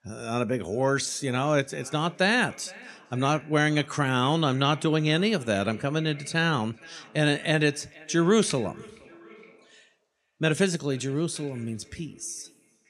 on a big horse you know it's, it's not that i'm not wearing a crown i'm not doing any of that i'm coming into town and, and it's jerusalem mm-hmm. metaphysically jerusalem means peace